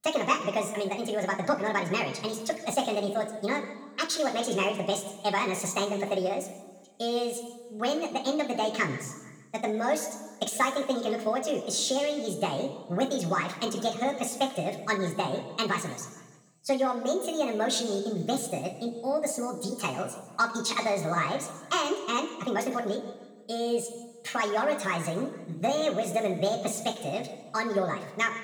taken aback because I mean, that interview was about the book, not about his marriage. And he took a second and he thought, you know actually what makes his marriage the best ever and has sustained him for 30 years is when the end of the day comes that the most exciting thing he can look forward to is sharing his day with his wife and to get her perspective on his day and vice versa so you're mentally and emotionally invested in all the small details of each other's lives and and i think most importantly is prioritizing their wisdom and their perspective on your life. Now,